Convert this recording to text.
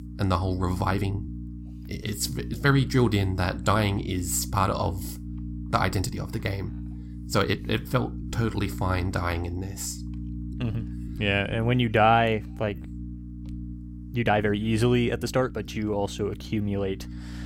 and the whole reviving. It's it's very drilled in that dying is part of the identity of the game, so it it felt totally fine dying in this. Mm-hmm. Yeah, and when you die, like you die very easily at the start, but you also accumulate.